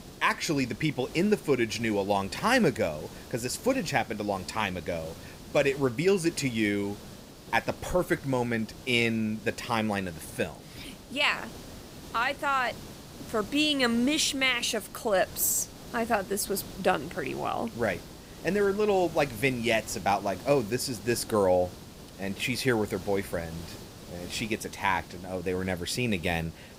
actually the people in the footage knew a long time ago because this footage happened a long time ago but it reveals it to you at the perfect moment in the timeline of the film. Yeah. I thought for being a mishmash of clips I thought this was done pretty well. Right. And there were little like vignettes about like oh this is this girl and she's here with her boyfriend and she gets attacked and oh they were never seen again.